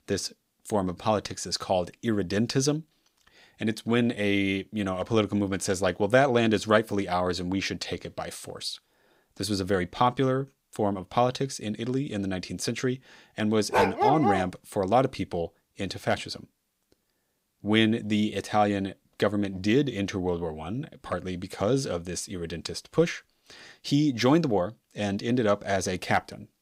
this form of politics is called irredentism. And it's when a you know a political movement says like, "Well, that land is rightfully ours, and we should take it by force." This was a very popular form of politics in Italy in the nineteenth century and was an on ramp for a lot of people into fascism. When the Italian government did enter World War I partly because of this irredentist push, he joined the war and ended up as a captain,